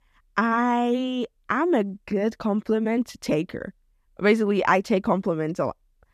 I am a good compliment taker. Basically, I take compliments. A lot.